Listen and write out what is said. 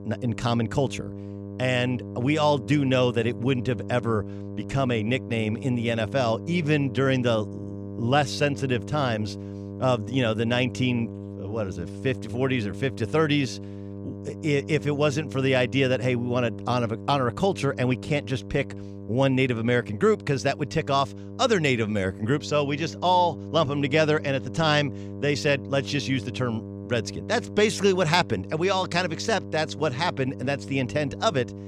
in common culture. And we all do know that it wouldn't have ever become a nickname in the NFL even during the less sensitive times of you know, the nineteen what is it 50 40s or 50 30s, if it wasn't for the idea that hey, we want to honor, honor a culture and we can't just pick. One Native American group because that would tick off other Native American groups. So we just all lump them together. And at the time, they said, let's just use the term redskin. That's basically what happened. And we all kind of accept that's what happened and that's the intent of it.